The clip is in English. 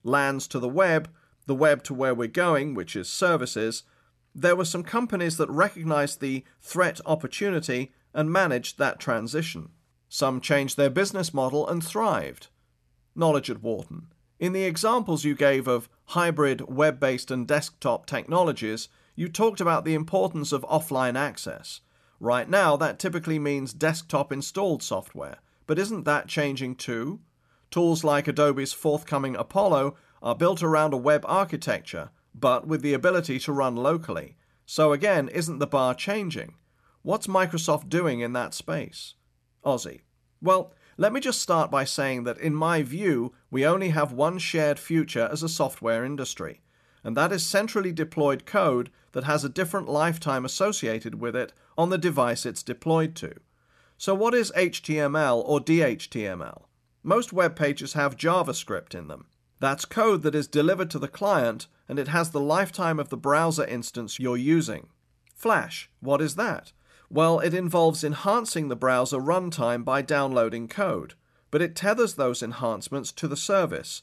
LANs to the web, the web to where we're going, which is services, there were some companies that recognized the threat opportunity and managed that transition. Some changed their business model and thrived. Knowledge at Wharton. In the examples you gave of hybrid web based and desktop technologies, you talked about the importance of offline access. Right now, that typically means desktop installed software, but isn't that changing too? Tools like Adobe's forthcoming Apollo are built around a web architecture, but with the ability to run locally. So again, isn't the bar changing? What's Microsoft doing in that space? Aussie. Well, let me just start by saying that in my view, we only have one shared future as a software industry, and that is centrally deployed code that has a different lifetime associated with it on the device it's deployed to. So what is HTML or DHTML? Most web pages have JavaScript in them. That's code that is delivered to the client and it has the lifetime of the browser instance you're using. Flash, what is that? Well, it involves enhancing the browser runtime by downloading code, but it tethers those enhancements to the service